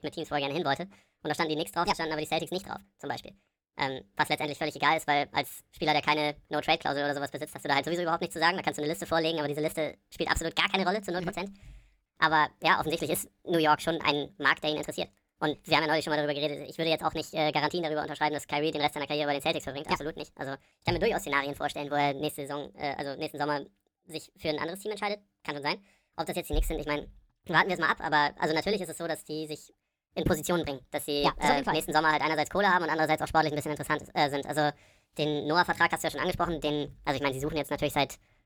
mit Teams, wo er gerne hin wollte und da standen die Nix drauf, ja. da standen aber die Celtics nicht drauf, zum Beispiel, ähm, was letztendlich völlig egal ist, weil als Spieler, der keine No-Trade-Klausel oder sowas besitzt, hast du da halt sowieso überhaupt nichts zu sagen, da kannst du eine Liste vorlegen, aber diese Liste spielt absolut gar keine Rolle zu 0%. Mhm. Aber ja, offensichtlich ist New York schon ein Markt, der ihn interessiert. Und wir haben ja neulich schon mal darüber geredet. Ich würde jetzt auch nicht äh, Garantien darüber unterschreiben, dass Kyrie den Rest seiner Karriere bei den Celtics verbringt. Absolut ja. nicht. Also ich kann mir durchaus Szenarien vorstellen, wo er nächste Saison, äh, also nächsten Sommer sich für ein anderes Team entscheidet. Kann schon sein. Ob das jetzt die nächsten sind, ich meine, warten wir es mal ab. Aber also natürlich ist es so, dass die sich in Positionen bringen, dass sie im ja, das äh, nächsten Sommer halt einerseits Kohle haben und andererseits auch sportlich ein bisschen interessant ist, äh, sind. Also den Noah-Vertrag hast du ja schon angesprochen, den, also ich meine, sie suchen jetzt natürlich seit,